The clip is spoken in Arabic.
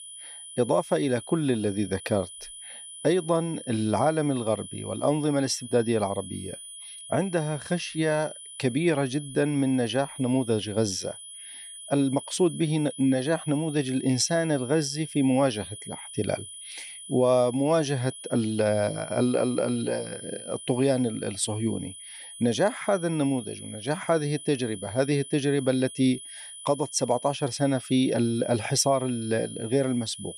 اضافه الى كل الذي ذكرت ايضا العالم الغربي والانظمه الاستبداديه العربيه عندها خشيه كبيرة جدا من نجاح نموذج غزة. المقصود به نجاح نموذج الانسان الغزي في مواجهة الاحتلال ومواجهة الطغيان الصهيوني. نجاح هذا النموذج ونجاح هذه التجربة، هذه التجربة التي قضت 17 سنة في الحصار الغير